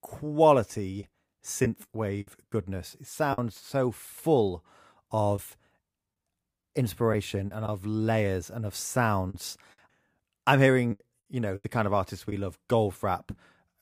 quality synth wave goodness. It sounds so full of inspiration and of layers and of sounds. I'm hearing, you know, the kind of artists we love, golf rap,